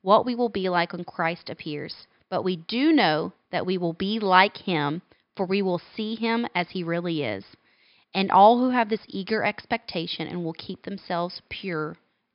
what we will be like when Christ appears. But we do know that we will be like him for we will see him as he really is and all who have this eager expectation and will keep themselves pure